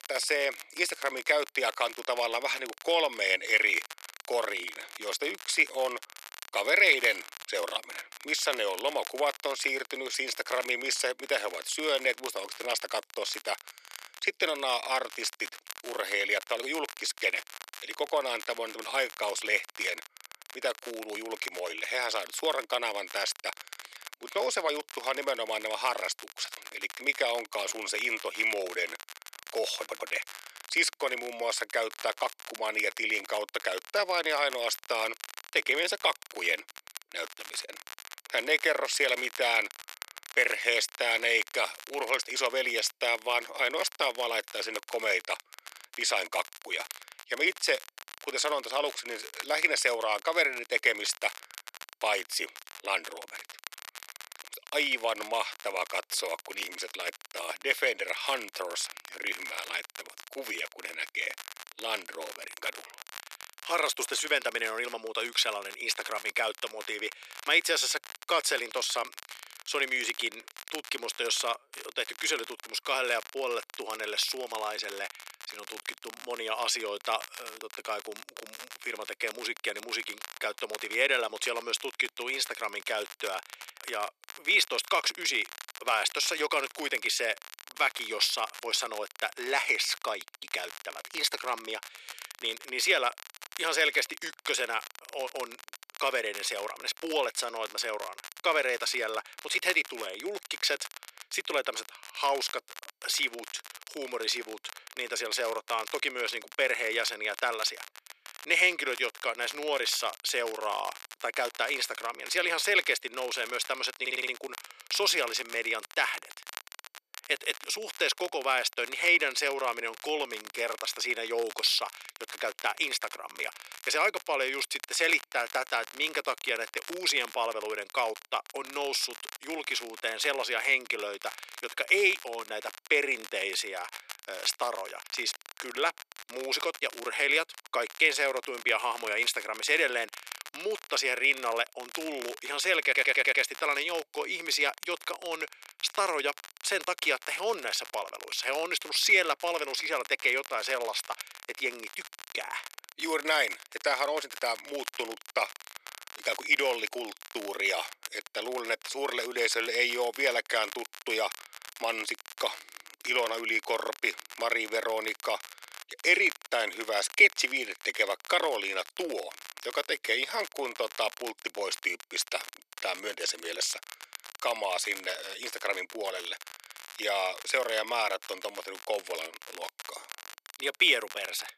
se Instagramin käyttäjä kantuu tavallaan vähän niin kuin kolmeen eri koriin, joista yksi on kavereiden seuraaminen. Missä ne on lomakuvat on siirtynyt Instagramiin, missä, mitä he ovat syöneet, muista onko sitten katsoa sitä. Sitten on nämä artistit, urheilijat, tämä on eli kokonaan tämmöinen aikauslehtien mitä kuuluu julkimoille. Hehän saivat suoran kanavan tästä. Mutta nouseva juttuhan on nimenomaan nämä harrastukset. Eli mikä onkaan sun se intohimouden kohde. Siskoni muun muassa käyttää kakkumani ja tilin kautta käyttää vain ja ainoastaan tekemiensä kakkujen näyttämisen. Hän ei kerro siellä mitään perheestään eikä urhoista isoveljestään, vaan ainoastaan vaan laittaa sinne komeita design-kakkuja. Ja me itse kuten sanoin tässä aluksi, niin lähinnä seuraa kaverin tekemistä paitsi Land Roverit. Aivan mahtavaa katsoa, kun ihmiset laittaa Defender Hunters ryhmää laittavat kuvia, kun ne näkee Land Roverin kadulla. Harrastusten syventäminen on ilman muuta yksi sellainen Instagramin käyttömotiivi. Mä itse asiassa katselin tuossa Sony Musicin tutkimusta, jossa on tehty kyselytutkimus kahdelle ja puolelle tuhannelle suomalaiselle Siinä on tutkittu monia asioita, totta kai kun, kun firma tekee musiikkia, niin musiikin käyttömotivi edellä, mutta siellä on myös tutkittu Instagramin käyttöä. Ja 1529-väestössä, joka on nyt kuitenkin se väki, jossa voi sanoa, että lähes kaikki käyttävät Instagramia, niin, niin siellä ihan selkeästi ykkösenä on, on kavereiden seuraaminen. Sä puolet sanoo, että mä seuraan kavereita siellä, mutta sitten heti tulee julkkikset, sitten tulee tämmöiset hauskat sivut, huumorisivut, niitä siellä seurataan, toki myös niin kuin perheenjäseniä ja tällaisia. Ne henkilöt, jotka näissä nuorissa seuraa tai käyttää Instagramia, niin siellä ihan selkeästi nousee myös tämmöiset niin kuin sosiaalisen median tähdet. Että et suhteessa koko väestöön, niin heidän seuraaminen on kolminkertaista siinä joukossa, jotka käyttää Instagramia. Ja se aika paljon just sitten selittää tätä, että minkä takia näiden uusien palveluiden kautta on noussut julkisuuteen sellaisia henkilöitä, jotka ei ole näitä perinteisiä Staroja. Siis kyllä, muusikot ja urheilijat, kaikkein seuratuimpia hahmoja Instagramissa edelleen, mutta siihen rinnalle on tullut ihan selkeästi tällainen joukko ihmisiä, jotka on staroja sen takia, että he on näissä palveluissa. He on onnistunut siellä palvelun sisällä tekemään jotain sellaista, että jengi tykkää. Juuri näin. Ja tämähän on osin tätä muuttunutta ikään kuin idollikulttuuria. Että luulen, että suurelle yleisölle ei ole vieläkään tuttuja mansikka, Ilona Ylikorpi, Mari Veronika ja erittäin hyvä sketsiviide tekevä Karoliina Tuo, joka tekee ihan kuin tota pultti tämä myönteisen mielessä, kamaa sinne Instagramin puolelle. Ja seuraajamäärät on tuommoista kuin Kovolan luokkaa. Ja Pieru Perse.